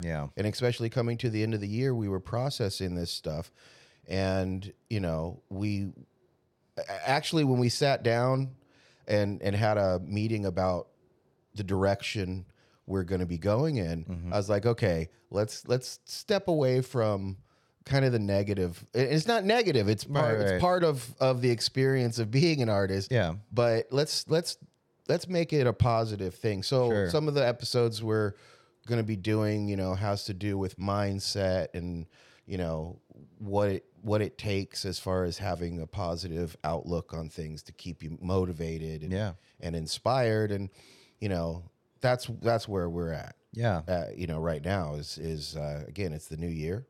yeah. And especially coming to the end of the year, we were processing this stuff, and you know, we actually when we sat down. And, and had a meeting about the direction we're going to be going in mm-hmm. i was like okay let's let's step away from kind of the negative it's not negative it's part, right, right. it's part of of the experience of being an artist yeah but let's let's let's make it a positive thing so sure. some of the episodes we're going to be doing you know has to do with mindset and you know what it what it takes, as far as having a positive outlook on things to keep you motivated and, yeah. and inspired, and you know that's that's where we're at. Yeah, uh, you know, right now is is uh, again it's the new year,